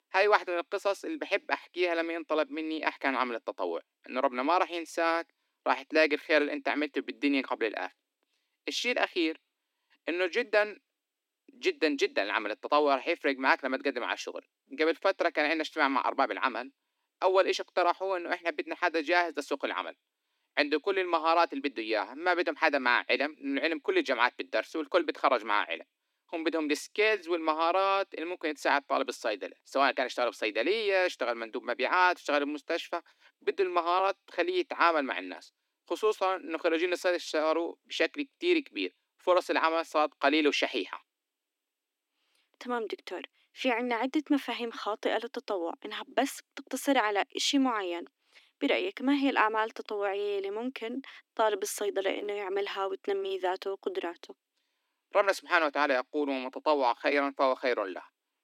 هاي واحدة من القصص اللي بحب أحكيها لما ينطلب مني أحكي عن عمل التطوع إنه ربنا ما راح ينساك راح تلاقي الخير اللي أنت عملته بالدنيا قبل الآخر الشيء الأخير إنه جدا جدا جدا العمل التطوع راح يفرق معك لما تقدم على الشغل قبل فترة كان عندنا اجتماع مع أرباب العمل أول إشي اقترحوه إنه إحنا بدنا حدا جاهز لسوق العمل عنده كل المهارات اللي بده إياها ما بدهم حدا مع علم أنه العلم كل الجامعات بتدرسه والكل بتخرج مع علم هم بدهم السكيلز والمهارات اللي ممكن تساعد طالب الصيدله، سواء كان يشتغل بصيدليه، يشتغل مندوب مبيعات، يشتغل بمستشفى، بده المهارات تخليه يتعامل مع الناس، خصوصا انه خريجين الصيدله اشتغلوا بشكل كتير كبير، فرص العمل صارت قليله وشحيحه. تمام دكتور، في عنا عدة مفاهيم خاطئة للتطوع، انها بس تقتصر على اشي معين. برأيك ما هي الأعمال التطوعية اللي ممكن طالب الصيدلة إنه يعملها وتنمي ذاته وقدراته؟ ربنا سبحانه وتعالى يقول ومن تطوع خيرا فهو خير له